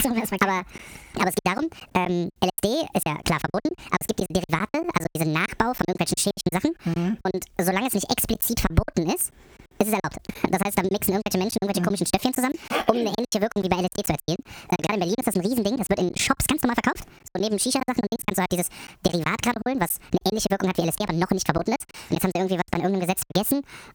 aber, aber es geht darum: ähm, LSD ist ja klar verboten, aber es gibt diese Derivate, also diesen Nachbau von irgendwelchen chemischen Sachen. Mhm. Und solange es nicht explizit verboten ist, ist es erlaubt. Das heißt, da mixen irgendwelche Menschen irgendwelche mhm. komischen Stöffchen zusammen, um mhm. eine ähnliche Wirkung wie bei LSD zu erzielen. Äh, gerade in Berlin ist das ein Riesending, Das wird in Shops ganz normal verkauft. So neben shisha Sachen und Dings kannst du halt dieses Derivat gerade holen, was eine ähnliche Wirkung hat wie LSD, aber noch nicht verboten ist. Und jetzt haben sie irgendwie was bei irgendeinem Gesetz vergessen